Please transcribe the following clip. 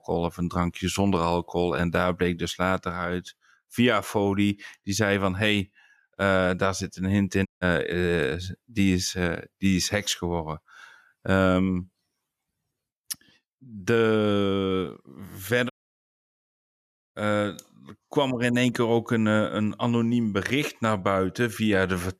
of een drankje zonder alcohol. En daar bleek dus later uit, via Fodi, die zei van: hé, hey, uh, daar zit een hint in, de, uh, die, is, uh, die is heks geworden. Um, de, verder Uh, kwam er in één keer ook een, een anoniem bericht naar buiten via de